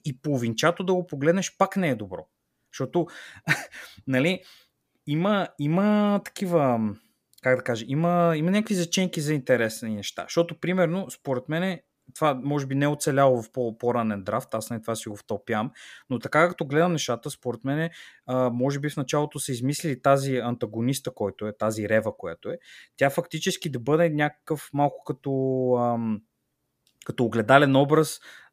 и половинчато да го погледнеш, пак не е добро. Защото, нали, има, има такива, как да кажа, има, има някакви заченки за интересни неща. Защото, примерно, според мен, е, това може би не е оцеляло в по-ранен драфт аз не това си го втопям, но така като гледам нещата, според мен, може би в началото се измислили тази антагониста, който е, тази рева, която е. Тя фактически да бъде някакъв малко като. Като огледален образ